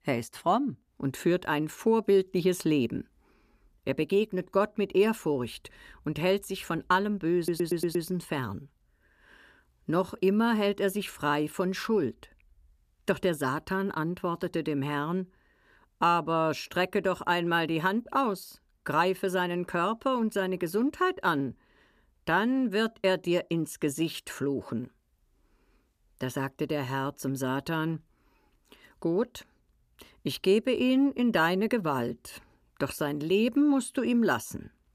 Er ist fromm und führt ein vorbildliches Leben. Er begegnet Gott mit Ehrfurcht und hält sich von allem Bösen fern. Noch immer hält er sich frei von Schuld. Doch der Satan antwortete dem Herrn, Aber strecke doch einmal die Hand aus, greife seinen Körper und seine Gesundheit an, dann wird er dir ins Gesicht fluchen. Da sagte der Herr zum Satan, Gut, ich gebe ihn in deine Gewalt, doch sein Leben musst du ihm lassen.